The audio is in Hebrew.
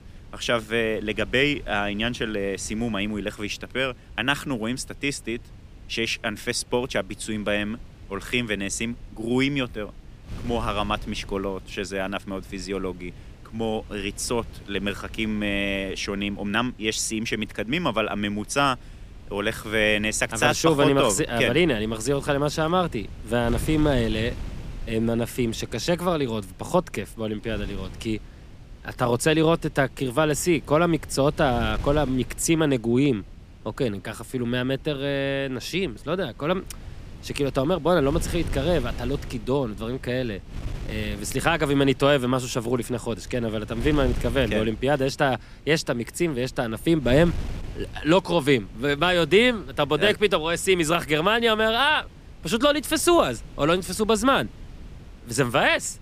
עכשיו, לגבי העניין של סימום, האם הוא ילך וישתפר, אנחנו רואים סטטיסטית, שיש ענפי ספורט שהביצועים בהם הולכים ונעשים גרועים יותר, כמו הרמת משקולות, שזה ענף מאוד פיזיולוגי, כמו ריצות למרחקים שונים, אמנם יש שיאים שמתקדמים, אבל הממוצע הולך ונעשה קצת פחות טוב. אבל שוב, כן. אבל הנה, אני מחזיר אותך למה שאמרתי, והענפים האלה הם ענפים שקשה כבר לראות ופחות כיף באולימפיאדה לראות, כי אתה רוצה לראות את הקרבה לשיא, כל המקצועות, כל המקצים הנגועים. אוקיי, ניקח אפילו 100 מטר אה, נשים, אז לא יודע, כל ה... שכאילו, אתה אומר, בוא'נה, לא מצליחים להתקרב, הטלות לא כידון, דברים כאלה. אה, וסליחה, אגב, אם אני טועה ומשהו שעברו לפני חודש, כן, אבל אתה מבין מה אני מתכוון, כן. באולימפיאדה יש את המקצים ויש את הענפים בהם לא קרובים. ומה יודעים? אתה בודק אל... פתאום, רואה שיא מזרח גרמניה, אומר, אה, פשוט לא נתפסו אז, או לא נתפסו בזמן. וזה מבאס,